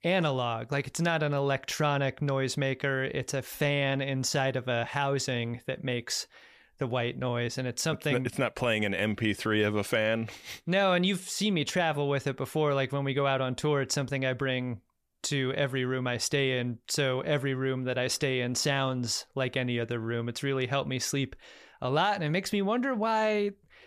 analog. Like it's not an electronic noise maker. It's a fan inside of a housing that makes the white noise. And it's something. It's not, it's not playing an MP3 of a fan. No, and you've seen me travel with it before. Like when we go out on tour, it's something I bring. To every room I stay in. So every room that I stay in sounds like any other room. It's really helped me sleep a lot. And it makes me wonder why